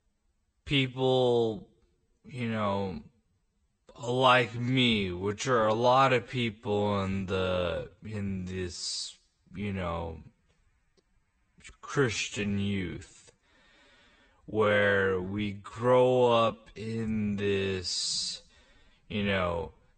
people you know like me which are a lot of people in the in this you know christian youth where we grow up in this you know